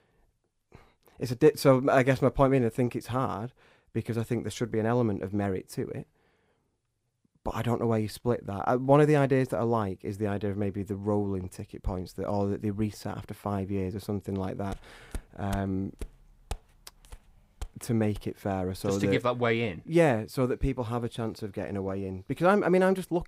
it's a dit. So I guess my point being, I think it's hard because I think there should be an element of merit to it. But I don't know where you split that. I, one of the ideas that I like is the idea of maybe the rolling ticket points, that or oh, that they reset after five years or something like that, um, to make it fairer. So just that, to give that way in, yeah, so that people have a chance of getting a way in. Because I'm, I mean, I'm just